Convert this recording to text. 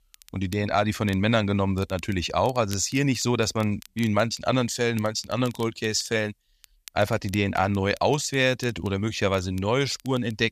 und die DNA, die von den Männern genommen wird, natürlich auch. Also es ist hier nicht so, dass man wie in manchen anderen Fällen, in manchen anderen case fällen einfach die DNA neu auswertet oder möglicherweise neue Spuren